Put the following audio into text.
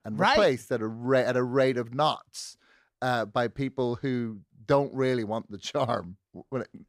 and replaced right? at a rate at a rate of knots. Uh, by people who don't really want the charm when it,